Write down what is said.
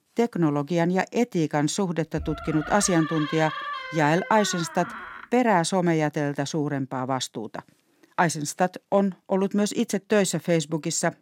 teknologian ja etiikan suhdetta tutkinut asiantuntija Jael Eisenstadt perää somejateltä suurempaa vastuuta. Eisenstadt on ollut myös itse töissä Facebookissa